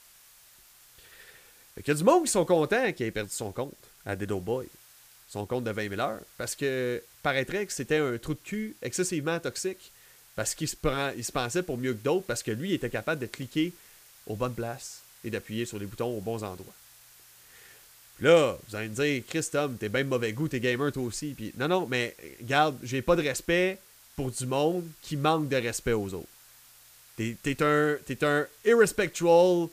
Il y a du monde qui sont contents qu'il ait perdu son compte à Dedo Boy, son compte de 20 000 heures, parce que paraîtrait que c'était un trou de cul excessivement toxique, parce qu'il se, prend, il se pensait pour mieux que d'autres, parce que lui, il était capable de cliquer aux bonnes places et d'appuyer sur les boutons aux bons endroits. Puis là, vous allez me dire, Chris Tom, t'es bien mauvais goût, t'es gamer toi aussi. Puis, non, non, mais garde, j'ai pas de respect pour du monde qui manque de respect aux autres. T'es, t'es un, un irrespectuel.